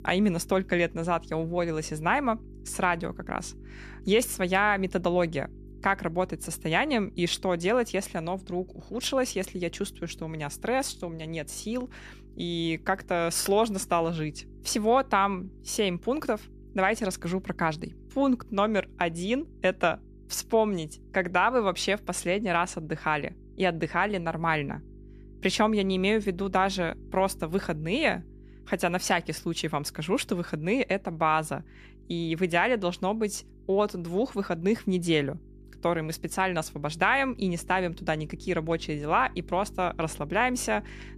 а именно столько лет назад я уволилась из найма, с радио как раз, есть своя методология, как работать с состоянием и что делать, если оно вдруг ухудшилось, если я чувствую, что у меня стресс, что у меня нет сил, и как-то сложно стало жить. Всего там семь пунктов. Давайте расскажу про каждый. Пункт номер один — это вспомнить, когда вы вообще в последний раз отдыхали. И отдыхали нормально. Причем я не имею в виду даже просто выходные, хотя на всякий случай вам скажу, что выходные — это база. И в идеале должно быть от двух выходных в неделю которые мы специально освобождаем и не ставим туда никакие рабочие дела, и просто расслабляемся,